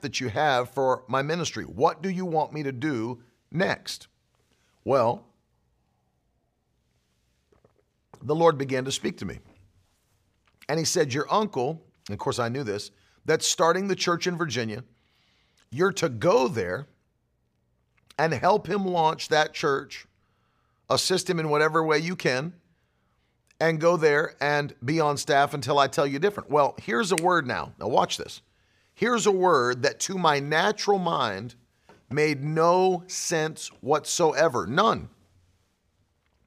that you have for my ministry what do you want me to do next well the Lord began to speak to me. And He said, Your uncle, and of course I knew this, that's starting the church in Virginia, you're to go there and help him launch that church, assist him in whatever way you can, and go there and be on staff until I tell you different. Well, here's a word now. Now, watch this. Here's a word that to my natural mind made no sense whatsoever. None.